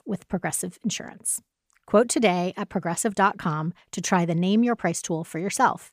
with Progressive Insurance. Quote today at progressive.com to try the Name Your Price tool for yourself